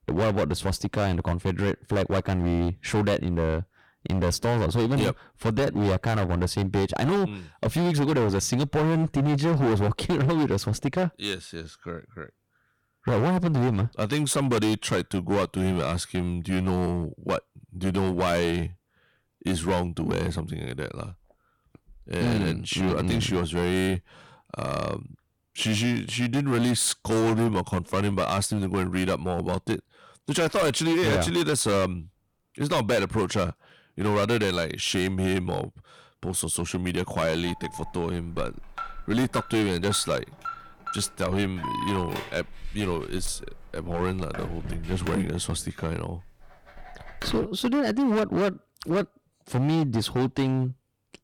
what about the swastika and the Confederate flag? Why can't we show that in the in the stalls? So even yep. for that we are kind of on the same page. I know mm. a few weeks ago there was a Singaporean teenager who was walking around with a swastika. Yes, yes, correct, correct. Right. What happened to him, uh? I think somebody tried to go out to him and ask him, Do you know what do you know why it's wrong to wear something like that? And, mm. and she mm. I think she was very um, she she she didn't really scold him or confront him, but asked him to go and read up more about it. Which I thought actually, hey, yeah. actually that's um, it's not a bad approach, ah. you know, rather than like shame him or post on social media quietly, take photo of him, but really talk to him and just like, just tell him, you know, ab, you know, it's abhorrent like the whole thing, just wearing a swastika and all. So so then I think what what what for me this whole thing